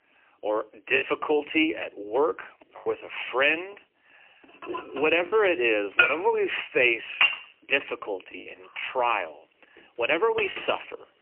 or difficulty at work or with a friend. Whatever it is, whenever we face difficulty and trial, whenever we suffer,